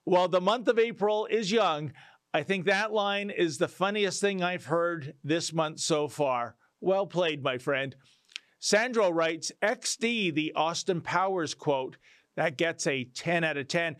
Well the month of April is young, I think that line is the funniest thing I've heard this month so far. Well played, my friend. Sandro writes XD, the Austin Powers quote. That gets a 10 out of 10.